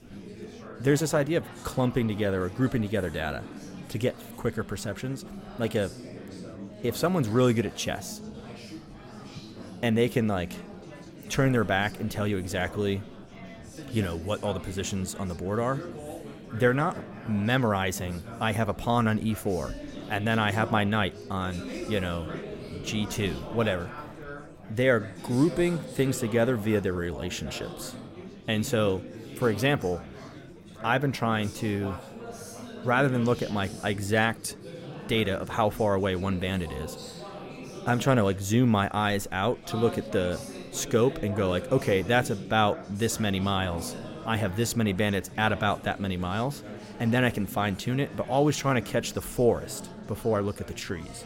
there's this idea of clumping together or grouping together data to get quicker perceptions. Like a if someone's really good at chess and they can like Turn their back and tell you exactly, you know, what all the positions on the board are. They're not memorizing, I have a pawn on e4, and then I have my knight on, you know, g2, whatever. They are grouping things together via their relationships. And so, for example, I've been trying to, rather than look at my exact data of how far away one bandit is, I'm trying to like zoom my eyes out to look at the. Scope and go like, okay, that's about this many miles. I have this many bandits at about that many miles. And then I can fine tune it, but always trying to catch the forest before I look at the trees.